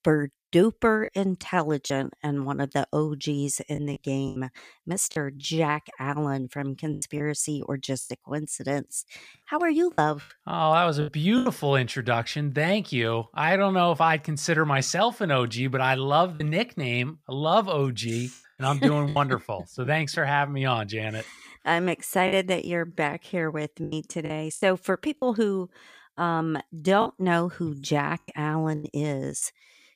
Duper intelligent and one of the OGs in the game, Mister Jack Allen from Conspiracy or just a coincidence? How are you, love? Oh, that was a beautiful introduction. Thank you. I don't know if I'd consider myself an OG, but I love the nickname. I love OG, and I'm doing wonderful. So, thanks for having me on, Janet. I'm excited that you're back here with me today. So, for people who um, don't know who Jack Allen is.